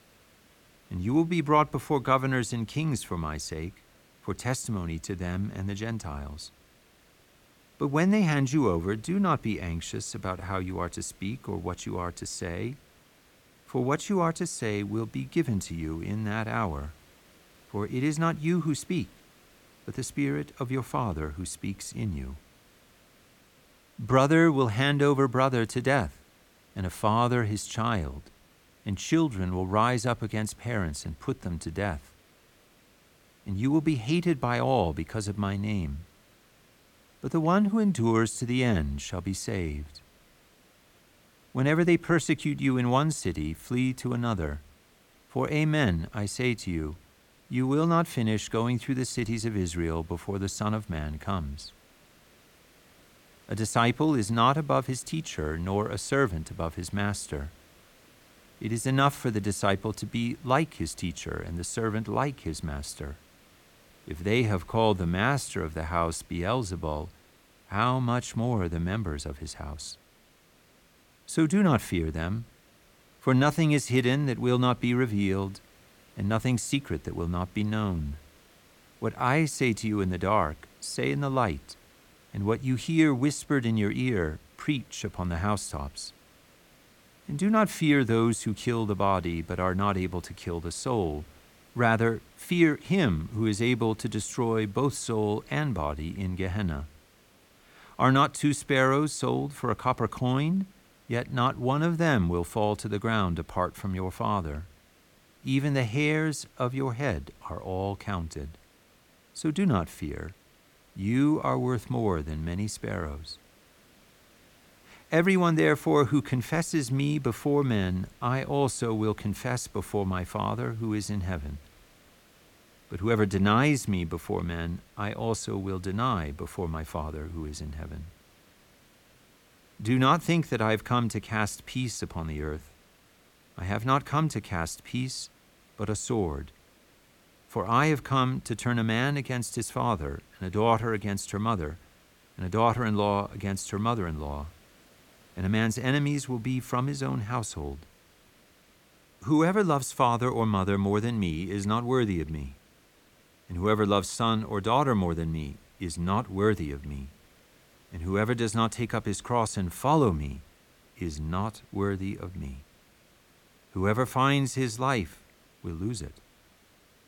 And you will be brought before governors and kings for my sake, for testimony to them and the Gentiles. But when they hand you over, do not be anxious about how you are to speak or what you are to say. For what you are to say will be given to you in that hour. For it is not you who speak, but the Spirit of your Father who speaks in you. Brother will hand over brother to death, and a father his child, and children will rise up against parents and put them to death. And you will be hated by all because of my name. But the one who endures to the end shall be saved. Whenever they persecute you in one city, flee to another. For, Amen, I say to you, you will not finish going through the cities of Israel before the Son of Man comes. A disciple is not above his teacher, nor a servant above his master. It is enough for the disciple to be like his teacher, and the servant like his master. If they have called the master of the house Beelzebul, how much more the members of his house? So do not fear them, for nothing is hidden that will not be revealed, and nothing secret that will not be known. What I say to you in the dark, say in the light, and what you hear whispered in your ear, preach upon the housetops. And do not fear those who kill the body, but are not able to kill the soul. Rather fear Him who is able to destroy both soul and body in Gehenna. Are not two sparrows sold for a copper coin? Yet not one of them will fall to the ground apart from your Father. Even the hairs of your head are all counted. So do not fear. You are worth more than many sparrows. Everyone, therefore, who confesses me before men, I also will confess before my Father who is in heaven. But whoever denies me before men, I also will deny before my Father who is in heaven. Do not think that I have come to cast peace upon the earth. I have not come to cast peace, but a sword. For I have come to turn a man against his father, and a daughter against her mother, and a daughter-in-law against her mother-in-law, and a man's enemies will be from his own household. Whoever loves father or mother more than me is not worthy of me, and whoever loves son or daughter more than me is not worthy of me. And whoever does not take up his cross and follow me is not worthy of me. Whoever finds his life will lose it,